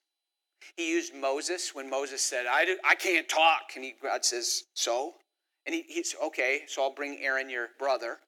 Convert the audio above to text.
He used Moses when Moses said, "I did, I can't talk," and he, God says, "So," and he he's okay. So I'll bring Aaron your brother.